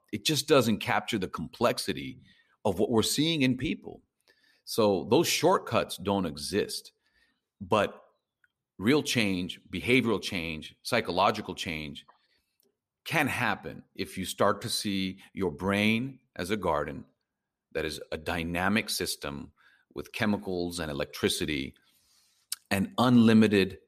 it just doesn't capture the complexity of what we're seeing in people. So those shortcuts don't exist, but real change, behavioral change, psychological change can happen if you start to see your brain as a garden that is a dynamic system with chemicals and electricity and unlimited